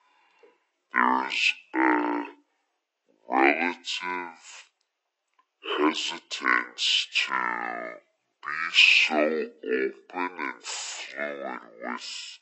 there's a relative hesitance to be so open and fluid with uh,